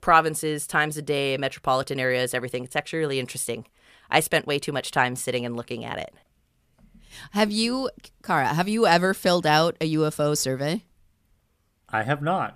provinces times a day metropolitan areas everything it's actually really interesting i spent way too much time sitting and looking at it have you kara have you ever filled out a ufo survey i have not